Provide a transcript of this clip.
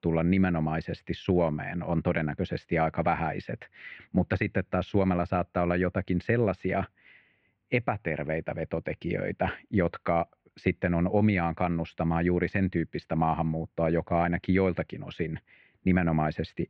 tulla nimenomaisesti Suomeen on todennäköisesti aika vähäiset. Mutta sitten taas Suomella saattaa olla jotakin sellaisia epäterveitä vetotekijöitä, jotka sitten on omiaan kannustamaan juuri sen tyyppistä maahanmuuttoa, joka ainakin joiltakin osin, Nimenomaisesti